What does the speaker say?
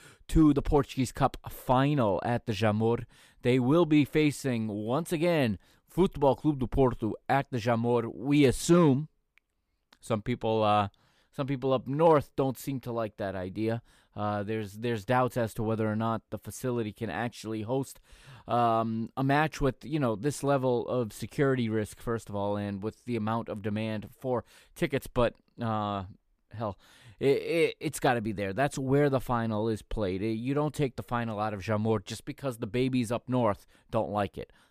to the Portuguese Cup final at the Jamor. They will be facing, once again, Futebol Club do Porto at the Jamor, we assume. Some people, uh, some people up north don't seem to like that idea. Uh, there's there's doubts as to whether or not the facility can actually host um, a match with you know this level of security risk. First of all, and with the amount of demand for tickets, but uh, hell, it, it, it's got to be there. That's where the final is played. You don't take the final out of jamor just because the babies up north don't like it.